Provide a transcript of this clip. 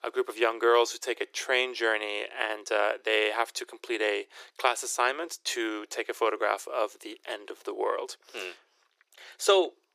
a group of young girls who take a train journey and uh, they have to complete a class assignment to take a photograph of the end of the world. Mm. So